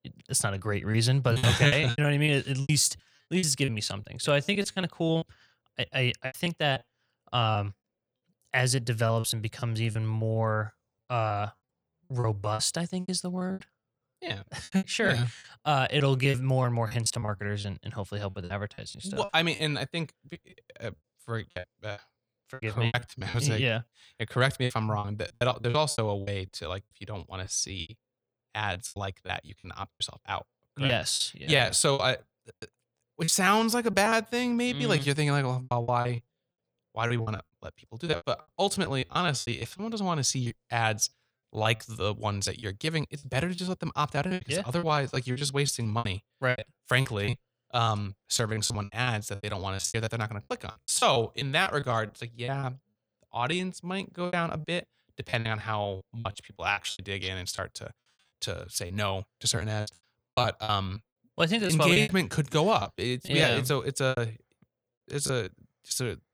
it's not a great reason, but okay, you know what I mean at least at least it's giving me something, so I think it's kind of cool. I, I I think that um, as it develops and becomes even more uh, robust I think is the word. Yeah. sure. Yeah. Uh, it'll give more and more hints to marketers and, and hopefully help with the advertising stuff. Well, I mean and I think uh, forget uh, forgive correct me. Correct me. I was like yeah. Yeah, correct me if I'm wrong but that that there's also a way to like if you don't want to see ads like that you can opt yourself out. Correct? Yes. Yeah. yeah. So I uh, which sounds like a bad thing. Maybe mm-hmm. like you're thinking like, well, why, why do we want to let people do that? But ultimately, honestly, if someone doesn't want to see your ads, like the ones that you're giving, it's better to just let them opt out anyway, because yeah. otherwise like you're just wasting money. Right. Frankly, um, serving someone ads that they don't want to see or that they're not going to click on. So in that regard, it's like, yeah, the audience might go down a bit depending on how much people actually dig in and start to, to say no to certain ads. But, um, well, I think that's Engagement what we could go up. It's, yeah. yeah. It's a, it's a, it's a, sort